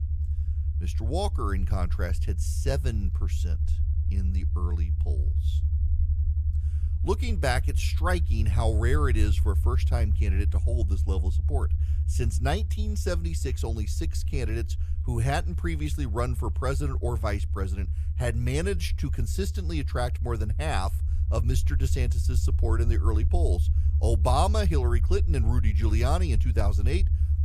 Mr. Walker, in contrast, had 7% in the early polls. Looking back, it's striking how rare it is for a first time candidate to hold this level of support. Since 1976, only six candidates who hadn't previously run for president or vice president had managed to consistently attract more than half of Mr. DeSantis' support in the early polls Obama, Hillary Clinton, and Rudy Giuliani in 2008,